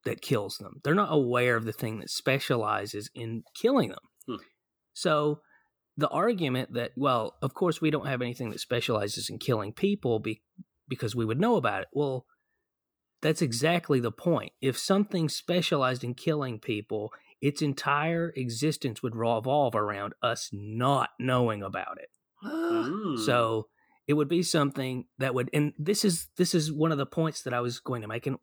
that kills them they're not aware of the thing that specializes in killing them mm. so the argument that well of course we don't have anything that specializes in killing people be, because we would know about it well that's exactly the point if something specialized in killing people its entire existence would revolve around us not knowing about it Ooh. so it would be something that would and this is this is one of the points that i was going to make and